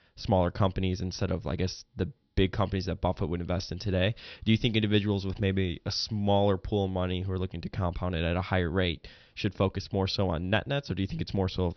smaller companies instead of I guess the big companies that Buffett would invest in today do you think individuals with maybe a smaller pool of money who are looking to compound it at a higher rate should focus more so on net nets or do you think it's more so